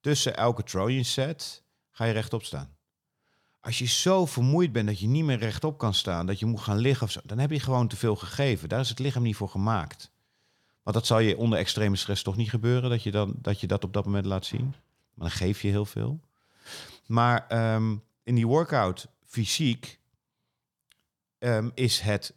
tussen elke trojan set ga je rechtop staan. Als je zo vermoeid bent dat je niet meer rechtop kan staan, dat je moet gaan liggen of zo, dan heb je gewoon te veel gegeven. Daar is het lichaam niet voor gemaakt. Want dat zal je onder extreme stress toch niet gebeuren... dat je, dan, dat, je dat op dat moment laat zien. Maar dan geef je heel veel. Maar um, in die workout fysiek... Um, is het